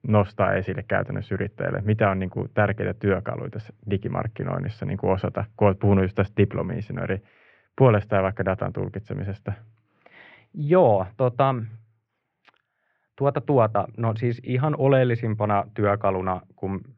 nostaa esille käytännössä yrittäjille? Mitä on niinku tärkeitä työkaluja tässä digimarkkinoinnissa niinku osata, kun olet puhunut juuri tästä diplomi puolesta ja vaikka datan tulkitsemisesta? Joo, tota, Tuota, tuota. No siis ihan oleellisimpana työkaluna, kun,